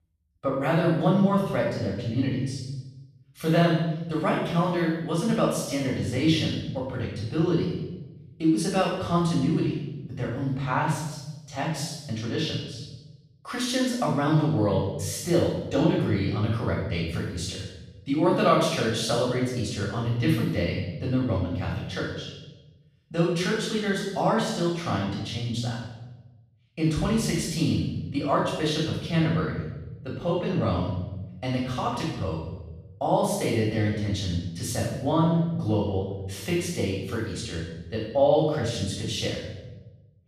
but rather one more threat to their communities. For them, the right calendar wasn't about standardization or predictability, it was about continuity. With their own pasts, texts, and traditions. Christians around the world still don't agree on a correct date for Easter. The Orthodox Church celebrates Easter on a different day than the Roman Catholic Church. Though church leaders are still trying to change that. In 2016, the Archbishop of Canterbury, the Pope in Rome, and the Coptic Pope all stated their intention to set one global fixed date for Easter that all Christians could share.